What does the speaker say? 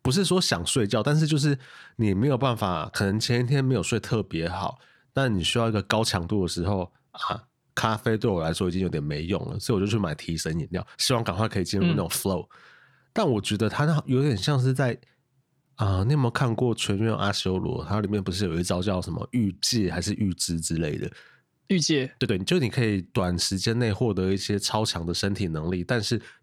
不是说想睡觉，但是就是你没有办法，可能前一天没有睡特别好，那你需要一个高强度的时候啊，咖啡对我来说已经有点没用了，所以我就去买提神饮料，希望赶快可以进入那种 flow、嗯。但我觉得它有点像是在。啊，你有没有看过《全员阿修罗》？它里面不是有一招叫什么“预计还是“预知”之类的？预计对对，就你可以短时间内获得一些超强的身体能力，但是